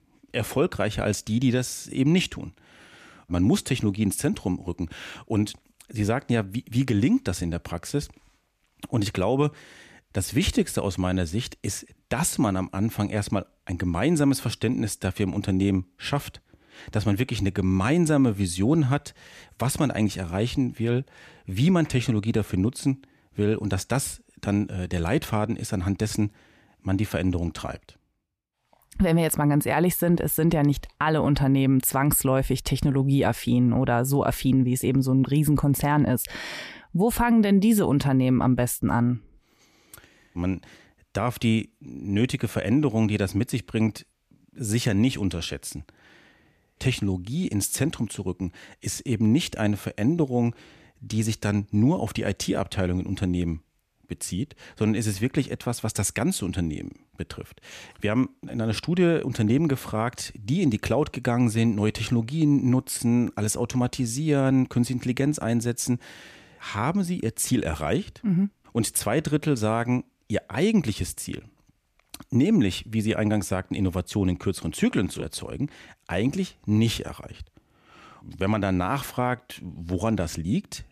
erfolgreicher als die, die das eben nicht tun. Man muss Technologie ins Zentrum rücken. Und Sie sagten ja, wie, wie gelingt das in der Praxis? Und ich glaube... Das Wichtigste aus meiner Sicht ist, dass man am Anfang erstmal ein gemeinsames Verständnis dafür im Unternehmen schafft. Dass man wirklich eine gemeinsame Vision hat, was man eigentlich erreichen will, wie man Technologie dafür nutzen will und dass das dann der Leitfaden ist, anhand dessen man die Veränderung treibt. Wenn wir jetzt mal ganz ehrlich sind, es sind ja nicht alle Unternehmen zwangsläufig technologieaffin oder so affin, wie es eben so ein Riesenkonzern ist. Wo fangen denn diese Unternehmen am besten an? Man darf die nötige Veränderung, die das mit sich bringt, sicher nicht unterschätzen. Technologie ins Zentrum zu rücken, ist eben nicht eine Veränderung, die sich dann nur auf die IT-Abteilung in Unternehmen bezieht, sondern ist es ist wirklich etwas, was das ganze Unternehmen betrifft. Wir haben in einer Studie Unternehmen gefragt, die in die Cloud gegangen sind, neue Technologien nutzen, alles automatisieren, Künstliche Intelligenz einsetzen. Haben sie ihr Ziel erreicht? Mhm. Und zwei Drittel sagen, ihr eigentliches Ziel, nämlich, wie Sie eingangs sagten, Innovationen in kürzeren Zyklen zu erzeugen, eigentlich nicht erreicht. Wenn man dann nachfragt, woran das liegt,